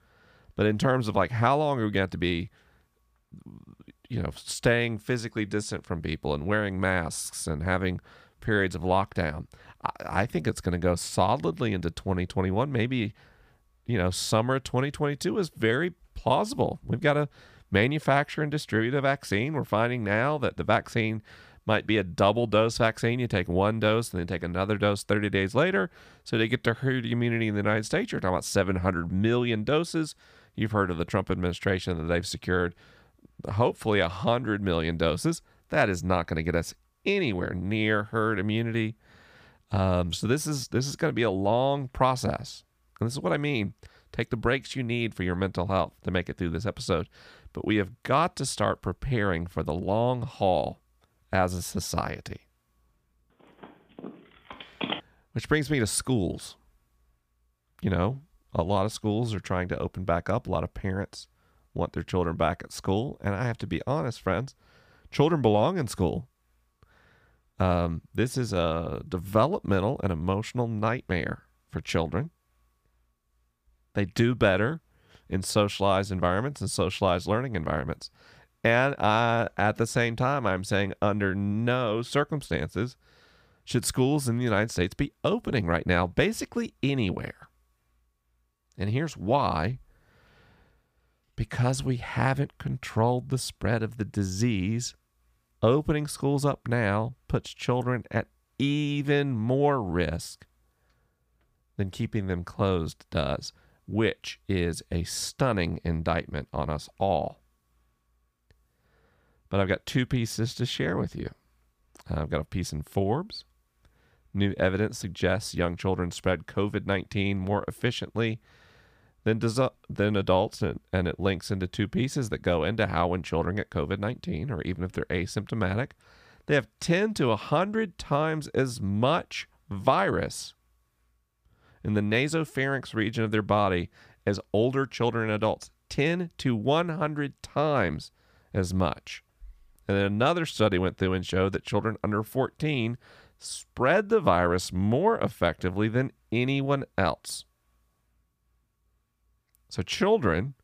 But in terms of like how long are we going to, have to be, you know, staying physically distant from people and wearing masks and having periods of lockdown, I think it's going to go solidly into 2021. Maybe, you know, summer 2022 is very plausible. We've got to manufacture and distribute a vaccine. We're finding now that the vaccine might be a double dose vaccine. You take one dose and then take another dose 30 days later, so they get to the herd immunity in the United States. You're talking about 700 million doses. You've heard of the Trump administration that they've secured hopefully 100 million doses. That is not going to get us anywhere near herd immunity. Um, so, this is, this is going to be a long process. And this is what I mean take the breaks you need for your mental health to make it through this episode. But we have got to start preparing for the long haul as a society. Which brings me to schools. You know, a lot of schools are trying to open back up. A lot of parents want their children back at school. And I have to be honest, friends, children belong in school. Um, this is a developmental and emotional nightmare for children. They do better in socialized environments and socialized learning environments. And I, at the same time, I'm saying under no circumstances should schools in the United States be opening right now, basically anywhere. And here's why. Because we haven't controlled the spread of the disease, opening schools up now puts children at even more risk than keeping them closed does, which is a stunning indictment on us all. But I've got two pieces to share with you. I've got a piece in Forbes. New evidence suggests young children spread COVID 19 more efficiently. Than adults, and it links into two pieces that go into how, when children get COVID 19 or even if they're asymptomatic, they have 10 to 100 times as much virus in the nasopharynx region of their body as older children and adults, 10 to 100 times as much. And then another study went through and showed that children under 14 spread the virus more effectively than anyone else. So, children,